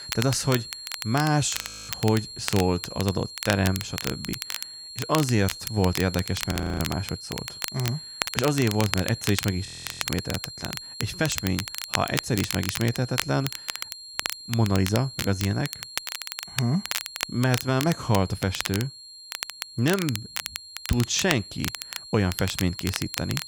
Tehát az, hogy máshogy szólt az adott terem, stb. És azért volt érdekes, mert máshogy szólt. Uh-huh. És azért volt, mert egyszer is megismételhetetlen. Egy festmény, ha egyszer is megismételtetlen, Monaliza, meg az ilyenek, uh-huh. mert mert meghalt a festő, nem tud senki olyan festményt készíteni,